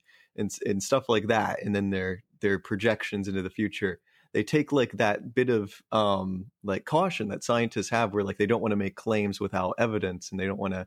and and stuff like that and then their their projections into the future they take like that bit of um, like caution that scientists have where like they don't want to make claims without evidence and they don't want to